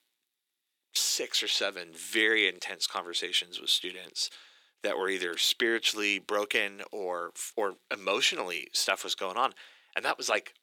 six or seven very intense conversations with students that were either spiritually broken or or emotionally stuff was going on. And that was like